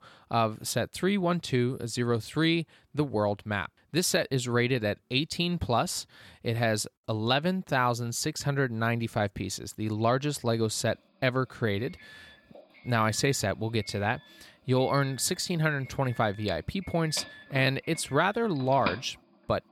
of set 31203 the world map this set is rated at 18 plus it has 11695 pieces the largest lego set ever created now i say set we'll get to that you'll earn 1625 vip points and it's rather large but